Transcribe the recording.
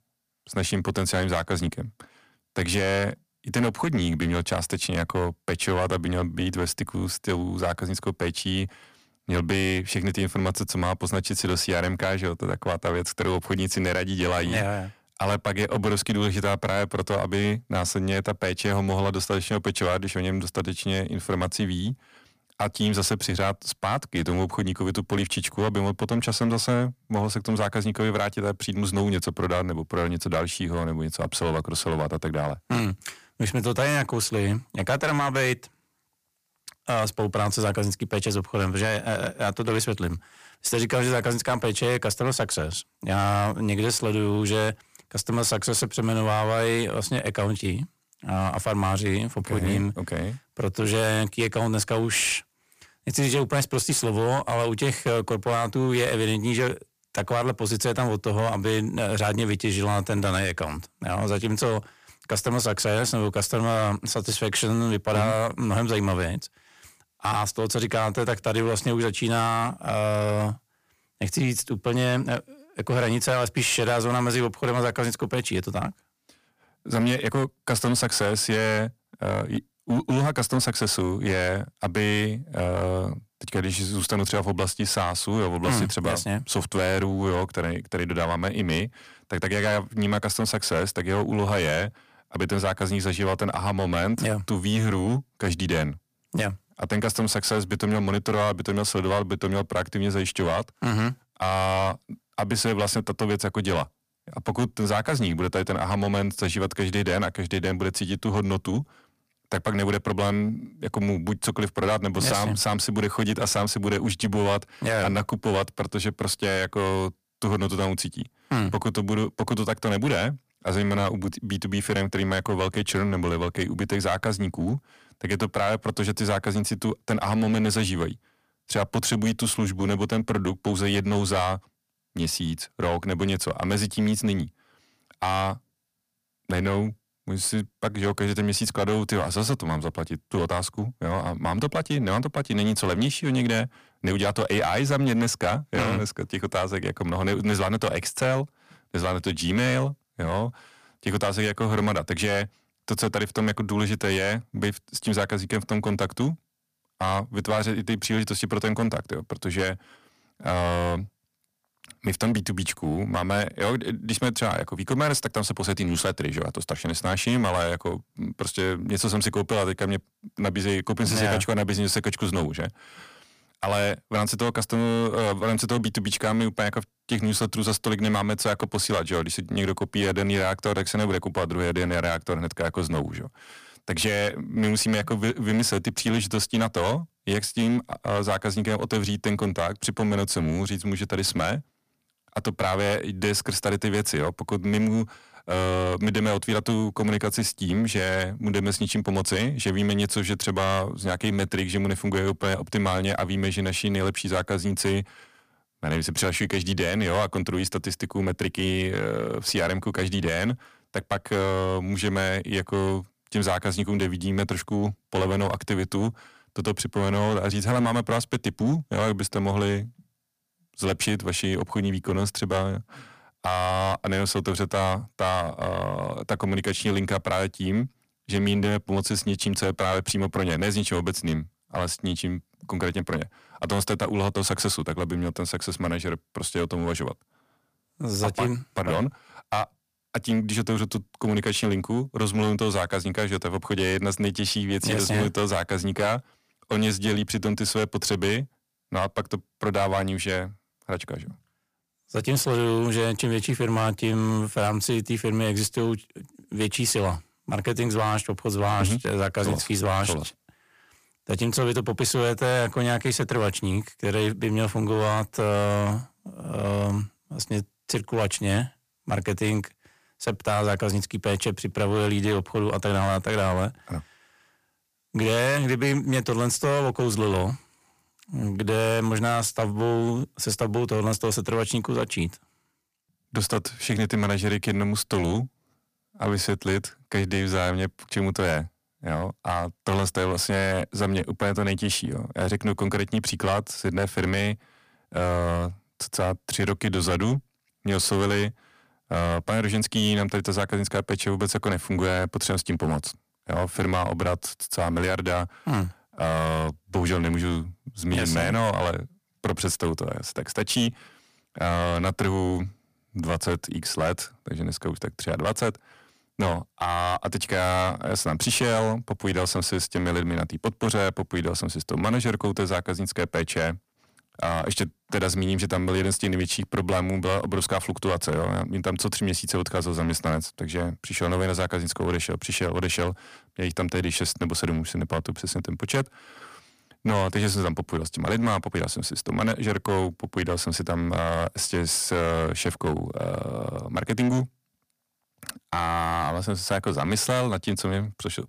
s naším potenciálním zákazníkem. Takže i ten obchodník by měl částečně jako pečovat, aby měl být ve styku s tou zákaznickou péčí, měl by všechny ty informace, co má, poznačit si do CRM, že jo? to je taková ta věc, kterou obchodníci neradí dělají. Yeah. ale pak je obrovský důležitá právě proto, aby následně ta péče ho mohla dostatečně opečovat, když o něm dostatečně informací ví a tím zase přihrát zpátky tomu obchodníkovi tu polívčičku, aby on potom časem zase mohl se k tomu zákazníkovi vrátit a přijít mu znovu něco prodat nebo prodat něco dalšího nebo něco absolovat, kroselovat a tak dále. Hmm. My jsme to tady nějak sly, Jaká teda má být uh, spolupráce zákaznické péče s obchodem? že uh, já to dovysvětlím. Jste říkal, že zákaznická péče je customer success. Já někde sleduju, že customer success se přeměnovávají vlastně accounti uh, a farmáři v obchodním, okay, okay. protože nějaký account dneska už, nechci říct, že je úplně zprostý slovo, ale u těch korporátů je evidentní, že takováhle pozice je tam od toho, aby řádně vytěžila ten daný account. Jo? Zatímco Customer success nebo customer satisfaction vypadá hmm. mnohem zajímavě. A z toho, co říkáte, tak tady vlastně už začíná, uh, nechci říct úplně ne, jako hranice, ale spíš šedá zóna mezi obchodem a zákaznickou péčí. Je to tak? Za mě jako customer success je. Uh, úloha customer successu je, aby uh, teďka, když zůstanu třeba v oblasti SASu, v oblasti hmm, jasně. třeba softwaru, jo, který, který dodáváme i my, tak, tak jak já vnímám customer success, tak jeho úloha je, aby ten zákazník zažíval ten aha moment, yeah. tu výhru každý den. Yeah. A ten Custom Success by to měl monitorovat, by to měl sledovat, by to měl proaktivně zajišťovat, mm-hmm. a aby se vlastně tato věc jako děla. A pokud ten zákazník bude tady ten aha moment zažívat každý den a každý den bude cítit tu hodnotu, tak pak nebude problém, jako mu buď cokoliv prodat, nebo yes. sám sám si bude chodit a sám si bude uždibovat yeah, yeah. a nakupovat, protože prostě jako tu hodnotu tam cítí. Mm. Pokud, pokud to takto nebude a zejména u B2B firm, který má jako velký churn nebo velký ubytek zákazníků, tak je to právě proto, že ty zákazníci tu ten aha moment nezažívají. Třeba potřebují tu službu nebo ten produkt pouze jednou za měsíc, rok nebo něco a mezi tím nic není. A najednou si pak, že každý ten měsíc kladou, ty a zase to mám zaplatit, tu otázku, jo, a mám to platit, nemám to platit, není co levnějšího někde, neudělá to AI za mě dneska, jo, mm-hmm. dneska těch otázek jako mnoho, ne, nezvládne to Excel, nezvládne to Gmail, jo, těch otázek jako hromada, takže to, co je tady v tom jako důležité je, být s tím zákazníkem v tom kontaktu a vytvářet i ty příležitosti pro ten kontakt, jo, protože uh, my v tom B2Bčku máme, jo, když jsme třeba jako tak tam se ty newslettery, že Já to strašně nesnáším, ale jako prostě něco jsem si koupil a teďka mě nabízejí, koupím si yeah. sekačku a nabízejí sekačku znovu, že ale v rámci toho customu, v rámci toho B2B my úplně jako v těch newsletterů za stolik nemáme co jako posílat, že jo? Když si někdo kopí jeden reaktor, tak se nebude kupovat druhý jeden reaktor hnedka jako znovu, že? Takže my musíme jako vymyslet ty příležitosti na to, jak s tím zákazníkem otevřít ten kontakt, připomenout se mu, říct mu, že tady jsme. A to právě jde skrz tady ty věci, jo? Pokud my mu my jdeme otvírat tu komunikaci s tím, že mu jdeme s něčím pomoci, že víme něco, že třeba z nějakých metrik, že mu nefunguje úplně optimálně, a víme, že naši nejlepší zákazníci, já nevím, se přihlašují každý den jo, a kontrolují statistiku metriky v CRM každý den, tak pak můžeme jako těm zákazníkům, kde vidíme trošku polevenou aktivitu, toto připomenout a říct: Hele, máme pro vás pět typů, jak byste mohli zlepšit vaši obchodní výkonnost, třeba. A, a nejenom jsou otevře ta, ta, uh, ta komunikační linka právě tím, že my jdeme pomoci s něčím, co je právě přímo pro ně. Ne s něčím obecným, ale s něčím konkrétně pro ně. A to, to je ta úloha toho successu. Takhle by měl ten success manager prostě o tom uvažovat. Zatím. A pak, pardon. A, a tím, když otevřu tu komunikační linku, rozmluvím toho zákazníka, že to je v obchodě jedna z nejtěžších věcí, vlastně. rozmluvit toho zákazníka. On je sdělí přitom ty své potřeby, no a pak to prodávání už je hračka, že jo. Zatím sleduju, že čím větší firma, tím v rámci té firmy existují větší sila. Marketing zvlášť, obchod zvlášť, mm-hmm. zákaznický chlo zvlášť. Chlo. Zatímco vy to popisujete jako nějaký setrvačník, který by měl fungovat uh, uh, vlastně cirkulačně. Marketing se ptá, zákaznický péče připravuje lídy obchodu a tak dále a tak no. dále. Kde, kdyby mě tohle z toho okouzlilo, kde možná stavbou, se stavbou tohoto z toho setrvačníku začít? Dostat všechny ty manažery k jednomu stolu a vysvětlit každý vzájemně, k čemu to je. Jo? A tohle je vlastně za mě úplně to nejtěžší. Jo? Já řeknu konkrétní příklad z jedné firmy, uh, tři roky dozadu mě oslovili, uh, pan Roženský, nám tady ta zákaznická péče vůbec jako nefunguje, potřebujeme s tím pomoct. Jo? Firma obrat miliarda, hmm. Uh, bohužel nemůžu zmínit jméno, ale pro představu to je, se tak stačí. Uh, na trhu 20x let, takže dneska už tak 23. No a, a teďka jsem přišel, popovídal jsem si s těmi lidmi na té podpoře, popovídal jsem si s tou manažerkou té zákaznické péče. A ještě teda zmíním, že tam byl jeden z těch největších problémů, byla obrovská fluktuace. Jo. Já tam co tři měsíce odkázal zaměstnanec, takže přišel nový na zákaznickou, odešel, přišel, odešel. Měl jich tam tehdy šest nebo sedm, už si nepamatuju přesně ten počet. No, takže jsem tam popojil s těma lidma, popojil jsem si s tou manažerkou, popojil jsem si tam uh, s, s šéfkou uh, marketingu. A vlastně jsem se jako zamyslel nad tím, co mi